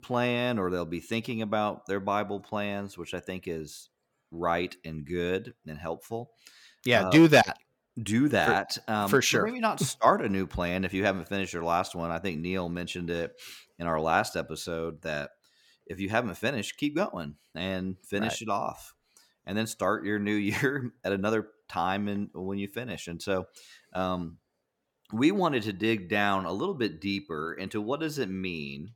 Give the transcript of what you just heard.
plan or they'll be thinking about their Bible plans, which I think is right and good and helpful. Yeah, Um, do that. Do that. For Um, for sure. Maybe not start a new plan if you haven't finished your last one. I think Neil mentioned it. In our last episode, that if you haven't finished, keep going and finish right. it off, and then start your new year at another time. And when you finish, and so um, we wanted to dig down a little bit deeper into what does it mean